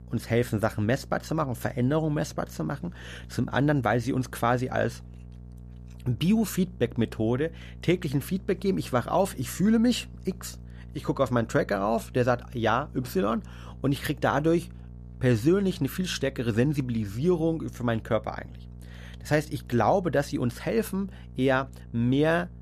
uns helfen, Sachen messbar zu machen, Veränderungen messbar zu machen. Zum anderen, weil sie uns quasi als Biofeedback Methode, täglichen Feedback geben, ich wache auf, ich fühle mich X, ich gucke auf meinen Tracker auf, der sagt ja Y und ich kriege dadurch persönlich eine viel stärkere Sensibilisierung für meinen Körper eigentlich. Das heißt, ich glaube, dass sie uns helfen, eher mehr